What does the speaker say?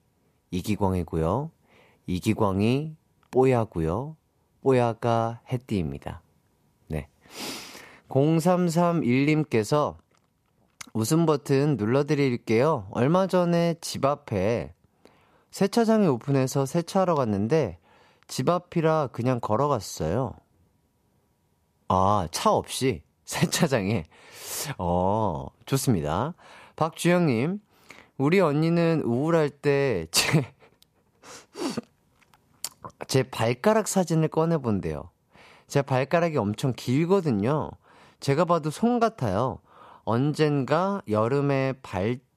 이기광이고요 이기광이 뽀야구요, 뽀야가 해띠입니다. 네, 0331님께서 웃음 버튼 눌러드릴게요. 얼마 전에 집 앞에 세차장이 오픈해서 세차하러 갔는데 집 앞이라 그냥 걸어갔어요. 아, 차 없이 세차장에. 어, 좋습니다. 박주영님, 우리 언니는 우울할 때제 제 발가락 사진을 꺼내본대요. 제 발가락이 엄청 길거든요. 제가 봐도 손 같아요. 언젠가 여름에